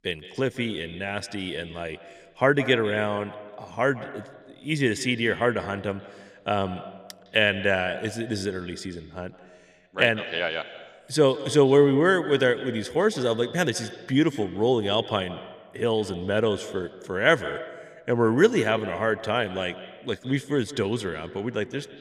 and cliffy and nasty and like hard to get around, hard, it's easy to see deer, hard to hunt them. Um, And uh, this is an early season hunt. Right, and okay, yeah, yeah. So, so where we were with our, with these horses, I was like, man, there's these beautiful rolling Alpine hills and meadows for forever. And we're really having a hard time, like, like we first doze around, but we'd like, there's